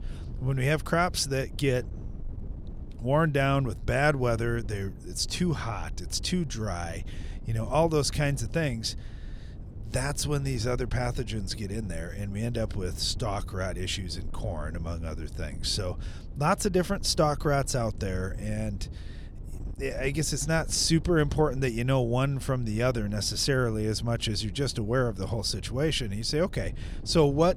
When we have crops that get Worn down with bad weather, there it's too hot, it's too dry, you know all those kinds of things. That's when these other pathogens get in there, and we end up with stock rot issues in corn, among other things. So lots of different stock rots out there, and I guess it's not super important that you know one from the other necessarily, as much as you're just aware of the whole situation. And you say, okay, so